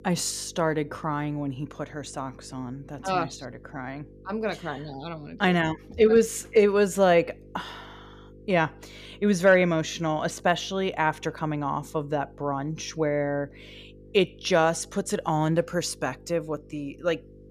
like this. I started crying when he put her socks on. That's oh, when I started crying. I'm going to cry now. I don't want to. Do I that know. That. It was it was like yeah. It was very emotional, especially after coming off of that brunch where it just puts it on into perspective what the like